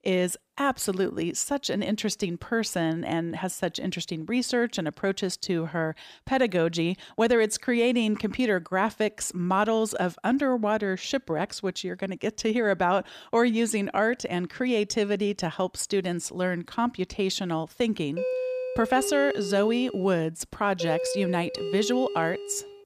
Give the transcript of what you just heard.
is absolutely such an interesting person and has such interesting research and approaches to her pedagogy, whether it's creating computer graphics models of underwater shipwrecks, which you're going to get to hear about, or using art and creativity to help students learn computational thinking. Professor Zoe Wood's projects unite visual arts,